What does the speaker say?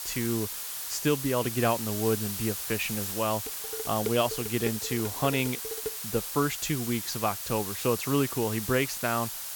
to still be able to get out in the woods and be efficient as well uh, we also get into hunting the first two weeks of october so it's really cool he breaks down